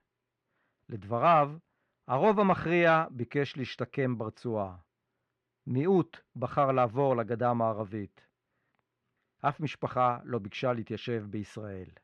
לדבריו, הרוב המכריע ביקש להשתקם ברצועה. מיעוט בחר לעבור לגדה המערבית. אף משפחה לא ביקשה להתיישב בישראל.